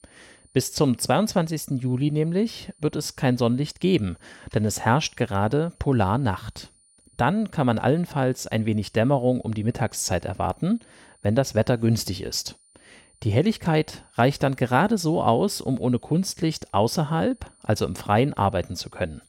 Bis zum 22. Juli nämlich wird es kein Sonnenlicht geben, denn es herrscht gerade Polarnacht. Dann kann man allenfalls ein wenig Dämmerung um die Mittagszeit erwarten, wenn das Wetter günstig ist. Die Helligkeit reicht dann gerade so aus, um ohne Kunstlicht außerhalb, also im Freien, arbeiten zu können.